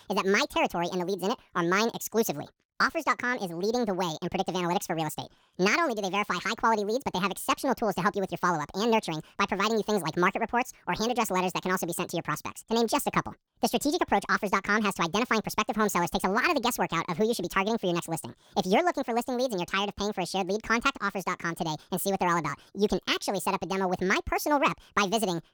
is that my territory and the leads in it are mine exclusively. Offers.com is leading the way in predictive analytics for real estate. Not only do they verify high quality leads but they have exceptional tools to help you with your follow up and nurturing by providing you things like market reports or hand addressed letters that can also be sent to your prospects to name just a couple the strategic approach offers.com has to identifying prospective home sellers takes a lot of the guesswork out of who you should be targeting for your next listing. If you're looking for listing leads and you're tired of paying for a shared lead, contact offers.com today and see what they're all about. You can actually set up a demo with my personal rep by visiting